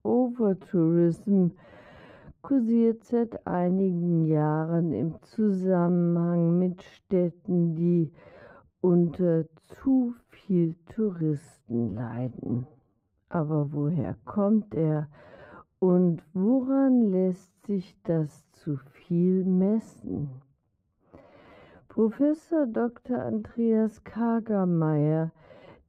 Overtourism kursiert seit einigen Jahren im Zusammenhang mit Städten, die unter zu viel Touristen leiden. Aber woher kommt er und woran lässt sich das zu viel messen? Professor Dr. Andreas Kagermeier,